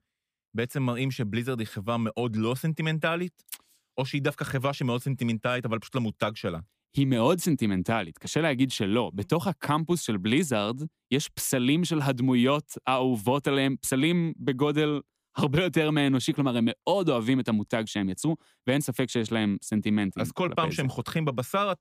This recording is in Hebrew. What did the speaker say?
בעצם מראים שבליזארד היא חברה מאוד לא סנטימנטלית, או שהיא דווקא חברה שמאוד סנטימנטלית, אבל פשוט למותג שלה? היא מאוד סנטימנטלית, קשה להגיד שלא. בתוך הקמפוס של בליזארד, יש פסלים של הדמויות האהובות עליהם, פסלים בגודל הרבה יותר מאנושי, כלומר, הם מאוד אוהבים את המותג שהם יצרו, ואין ספק שיש להם סנטימנטים. אז כל פעם שהם חותכים בבשר,